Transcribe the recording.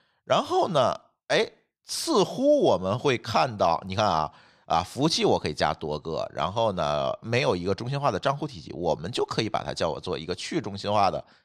。然后呢，哎，似乎我们会看到，你看啊啊，服务器我可以加多个，然后呢，没有一个中心化的账户体系，我们就可以把它叫我做一个去中心化的